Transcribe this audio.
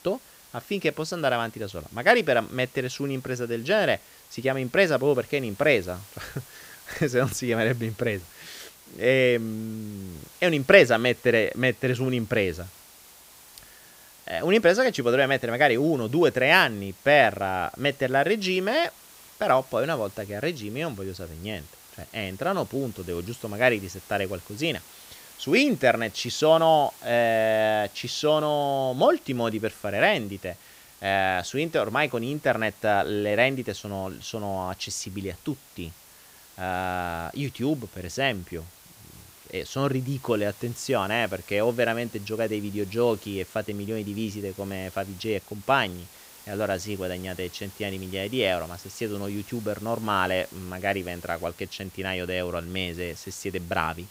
affinché possa andare avanti da sola. Magari per mettere su un'impresa del genere si chiama impresa proprio perché è un'impresa. Cioè, se non si chiamerebbe impresa è un'impresa mettere, mettere su un'impresa È un'impresa che ci potrebbe mettere magari uno due tre anni per metterla a regime però poi una volta che è a regime io non voglio sapere niente cioè, entrano punto devo giusto magari risettare qualcosina su internet ci sono eh, ci sono molti modi per fare rendite eh, su internet ormai con internet le rendite sono, sono accessibili a tutti eh, youtube per esempio e sono ridicole, attenzione, eh, perché o veramente giocate ai videogiochi e fate milioni di visite come Favij e compagni, e allora sì, guadagnate centinaia di migliaia di euro, ma se siete uno youtuber normale, magari vendrà qualche centinaio di euro al mese, se siete bravi.